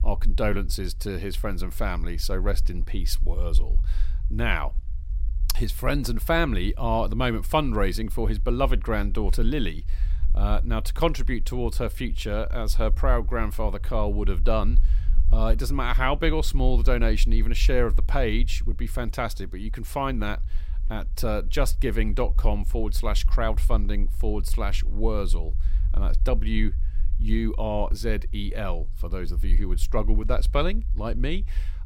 our condolences to his friends and family. So, rest in peace, Wurzel. Now, his friends and family are at the moment fundraising for his beloved granddaughter, Lily. Uh, now, to contribute towards her future as her proud grandfather Carl would have done, uh, it doesn't matter how big or small the donation, even a share of the page would be fantastic. But you can find that at uh, justgiving.com forward slash crowdfunding forward slash Wurzel. And that's W U R Z E L for those of you who would struggle with that spelling, like me.